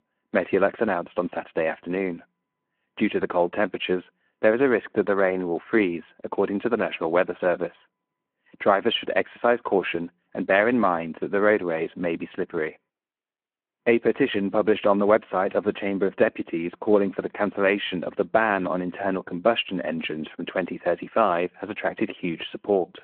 Meteolux announced on Saturday afternoon. Due to the cold temperatures, there is a risk that the rain will freeze, according to the National Weather Service drivers should exercise caution and bear in mind that the roadways may be slippery. A petition published on the website of the Chamber of Deputies calling for the cancellation of the ban on internal combustion engines from 2035 has attracted huge support.